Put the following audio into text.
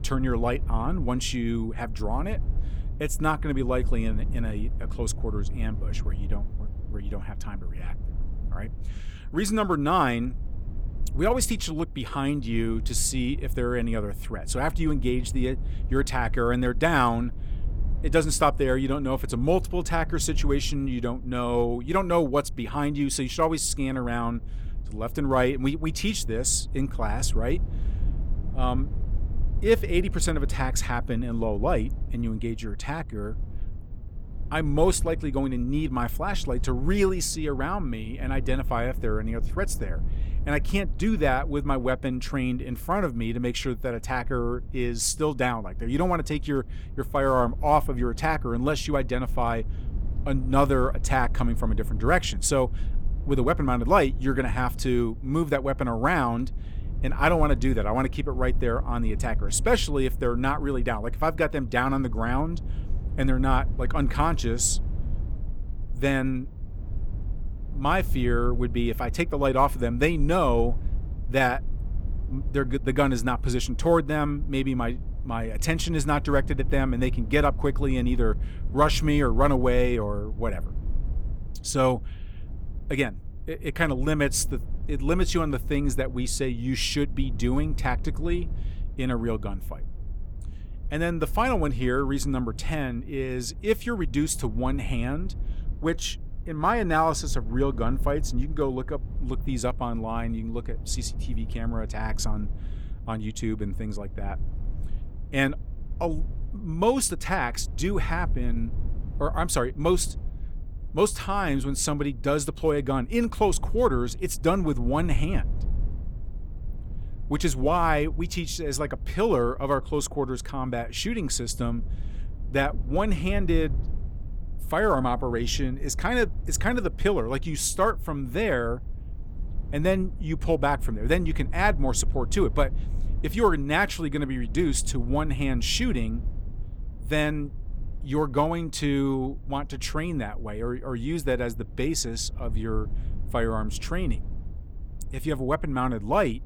turn your light on once you have drawn it? It's not going to be likely in in a, a close quarters ambush where you don't where you don't have time to react there, all right? Reason number 9, we always teach to look behind you to see if there are any other threats. So after you engage the your attacker and they're down, it doesn't stop there. You don't know if it's a multiple attacker situation, you don't know, you don't know what's behind you, so you should always scan around to left and right and we we teach this in class, right? Um, if 80% of attacks happen in low light and you engage your attacker, I'm most likely going to need my flashlight to really see around me and identify if there are any other threats there. And I can't do that with my weapon trained in front of me to make sure that, that attacker is still down like there. You don't want to take your your firearm off of your attacker unless you identify another attack coming from a different direction. So with a weapon-mounted light, you're going to have to move that weapon around, and I don't want to do that. I want to keep it right there on the attacker, especially if they're not really down. Like if I've got them down on the ground, and they're not like unconscious, then my fear would be if I take the light off of them, they know that they're, the gun is not positioned toward them. Maybe my my attention is not directed at them, and they can get up quickly and either rush me or run away or whatever. So again it, it kind of limits the, it limits you on the things that we say you should be doing tactically in a real gunfight and then the final one here reason number 10 is if you're reduced to one hand which in my analysis of real gunfights and you can go look up look these up online you can look at CCTV camera attacks on on YouTube and things like that and a, most attacks do happen or I'm sorry most most times when somebody does deploy a gun in close quarters it's done with one hand which is why we teach as like a pillar of our close quarters combat shooting system that one-handed firearm operation is kind of is kind of the pillar like you start from there and then you pull back from there then you can add more support to it but if you are naturally going to be reduced to one-hand shooting then you're going to want to train that way or, or use that as the basis of your firearms training if you have a weapon mounted light